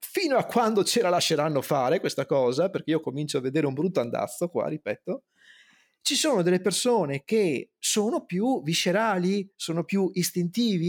fino a quando ce la lasceranno fare questa cosa, perché io comincio a vedere un brutto andazzo qua, ripeto. Ci sono delle persone che sono più viscerali, sono più